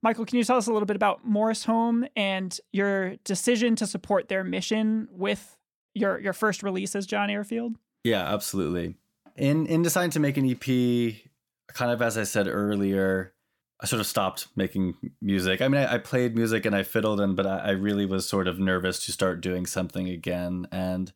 michael can you tell us a little bit about morris home and your decision to support their mission with your, your first release as john airfield yeah absolutely in in deciding to make an ep kind of as i said earlier i sort of stopped making music i mean i, I played music and i fiddled and but I, I really was sort of nervous to start doing something again and